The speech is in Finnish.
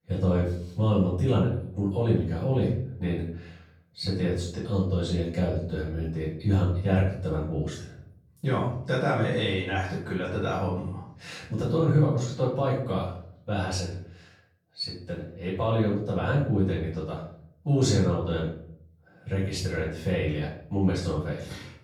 Ja toi maailman tilanne, kun oli mikä oli, niin se tietysti antoi siihen käytettyjen myyntiin ihan järkyttävän boostin. Joo, tätä me ei nähty kyllä tätä hommaa. Mutta toi on hyvä, koska toi paikkaa vähän sen sitten, ei paljon, mutta vähän kuitenkin tuota uusien autojen rekisteröintifeiliä. Mun mielestä se on fail.